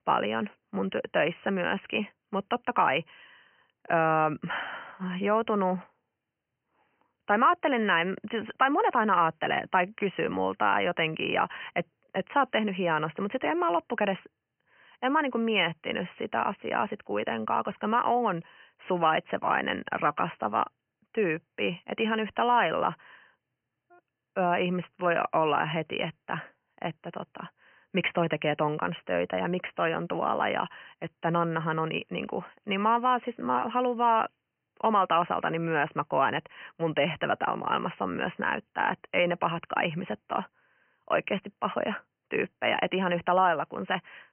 paljon. Mun töissä myöskin, mutta totta kai öö, joutunut, tai mä ajattelen näin, tai monet aina ajattelee tai kysyy multa jotenkin, että et sä oot tehnyt hienosti, mutta sitten en mä loppukädessä, en mä niinku miettinyt sitä asiaa sitten kuitenkaan, koska mä oon suvaitsevainen, rakastava tyyppi, että ihan yhtä lailla öö, ihmiset voi olla heti, että, että tota miksi toi tekee ton kanssa töitä ja miksi toi on tuolla ja että nannahan on niin kuin, niin mä oon vaan siis, mä haluan vaan omalta osaltani myös, mä koen, että mun tehtävä täällä maailmassa on myös näyttää, että ei ne pahatkaan ihmiset ole oikeasti pahoja tyyppejä, että ihan yhtä lailla kuin se